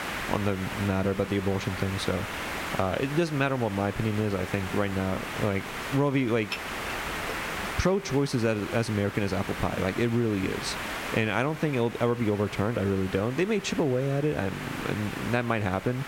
on the matter about the abortion thing. So, uh, it doesn't matter what my opinion is. I think right now, like, Rovi, like, pro choice is as, as American as apple pie. Like, it really is. And I don't think it'll ever be overturned. I really don't. They may chip away at it, I'm, and that might happen.